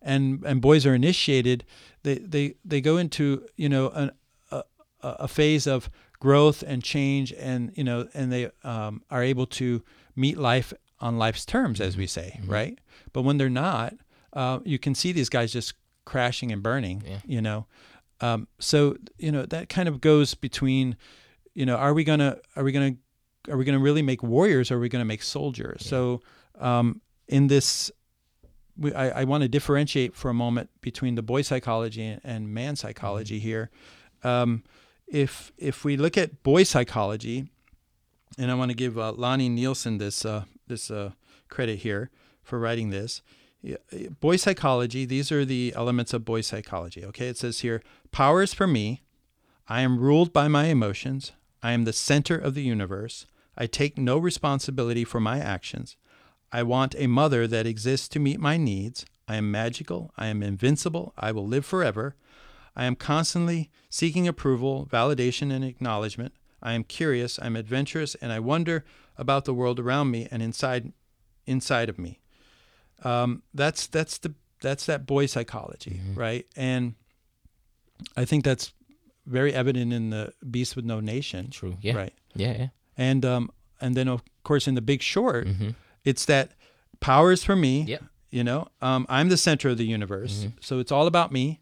and, and boys are initiated, they, they, they go into you know an, a a phase of growth and change, and you know, and they um, are able to meet life on life's terms, as we say, mm-hmm. right. But when they're not, uh, you can see these guys just crashing and burning, yeah. you know. Um, so you know that kind of goes between, you know, are we gonna, are we gonna, are we gonna really make warriors? or Are we gonna make soldiers? Yeah. So um, in this, we, I, I want to differentiate for a moment between the boy psychology and, and man psychology mm-hmm. here. Um, if if we look at boy psychology, and I want to give uh, Lonnie Nielsen this uh, this uh, credit here for writing this boy psychology these are the elements of boy psychology okay it says here power is for me i am ruled by my emotions i am the center of the universe i take no responsibility for my actions i want a mother that exists to meet my needs i am magical i am invincible i will live forever i am constantly seeking approval validation and acknowledgement i am curious i'm adventurous and i wonder about the world around me and inside inside of me um, that's that's the that's that boy psychology, mm-hmm. right? And I think that's very evident in the Beast with No Nation. True. Yeah. Right. Yeah. yeah. And um, and then of course in the Big Short, mm-hmm. it's that power is for me. Yep. You know, um, I'm the center of the universe, mm-hmm. so it's all about me yep.